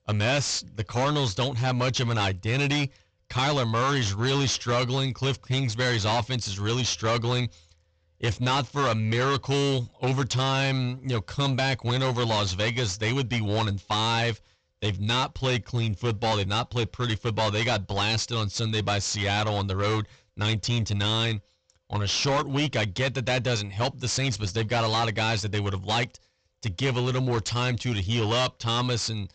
a mess. The Cardinals don't have much of an identity. Kyler Murray's really struggling. Cliff Kingsbury's offense is really struggling. If not for a miracle overtime, you know, comeback win over Las Vegas, they would be 1 and 5. They've not played clean football. They've not played pretty football. They got blasted on Sunday by Seattle on the road, 19 to nine. On a short week, I get that that doesn't help the Saints, but they've got a lot of guys that they would have liked to give a little more time to to heal up, Thomas and